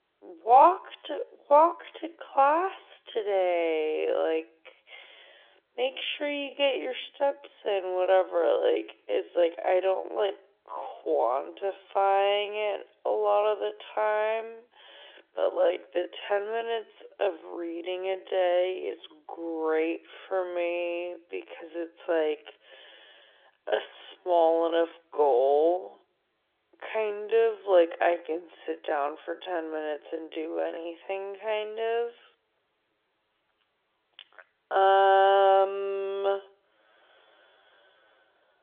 Walk to, walk to class today, like, make sure you get your steps in, whatever, like, it's, like, I don't like quantifying it a lot of the time, but, like, the 10 minutes of reading a day is great for me because it's, like, a small enough goal, kind of, like, I can sit down for 10 minutes and do anything, kind of, um,